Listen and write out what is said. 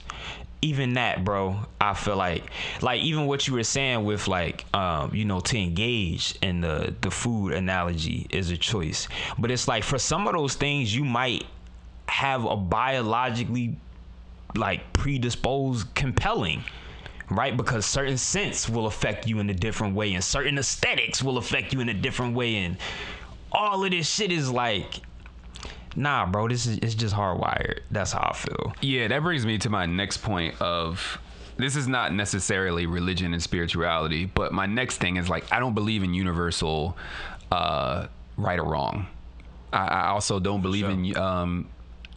even that bro I feel like like even what you were saying with like um you know to engage in the the food analogy is a choice but it's like for some of those things you might have a biologically like predisposed compelling Right, because certain sense will affect you in a different way, and certain aesthetics will affect you in a different way, and all of this shit is like, nah, bro. This is it's just hardwired. That's how I feel. Yeah, that brings me to my next point. Of this is not necessarily religion and spirituality, but my next thing is like, I don't believe in universal uh, right or wrong. I, I also don't believe sure. in um